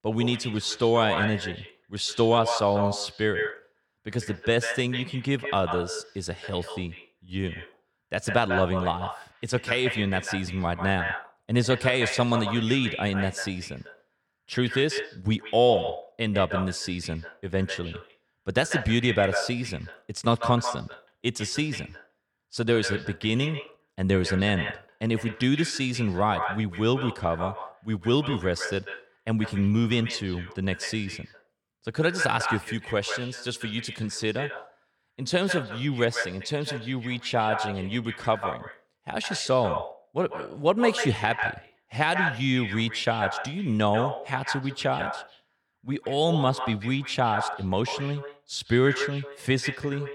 but we need to restore our energy restore our soul and spirit because the best thing you can give others is a healthy you that's about loving life it's okay if you're in that season right now and it's okay if someone that you lead are in that season. Truth is, we all end up in this season eventually. But that's the beauty about a season. It's not constant, it's a season. So there is a beginning and there is an end. And if we do the season right, we will recover, we will be rested, and we can move into the next season. So, could I just ask you a few questions just for you to consider? In terms of you resting, in terms of you recharging and you recovering, how is your soul? What, what makes you happy? how do you recharge? do you know how to recharge? we all must be recharged emotionally, spiritually, physically,